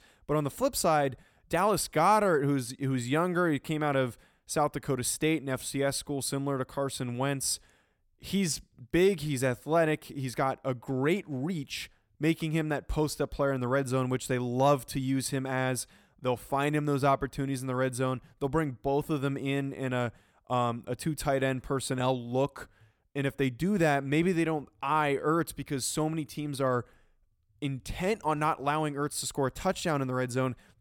but on the flip side Dallas Goddard who's who's younger he came out of South Dakota State and FCS school similar to Carson Wentz he's big he's athletic he's got a great reach making him that post-up player in the Red Zone which they love to use him as they'll find him those opportunities in the Red Zone they'll bring both of them in in a um, a two tight end personnel look. And if they do that, maybe they don't eye Ertz because so many teams are intent on not allowing Ertz to score a touchdown in the red zone